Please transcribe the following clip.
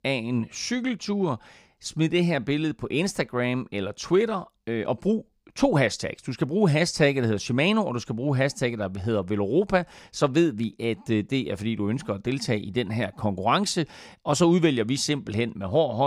af en cykeltur. Smid det her billede på Instagram eller Twitter øh, og brug To hashtags. Du skal bruge hashtagget, der hedder Shimano, og du skal bruge hashtagget, der hedder Veloropa. Så ved vi, at det er fordi, du ønsker at deltage i den her konkurrence. Og så udvælger vi simpelthen med hård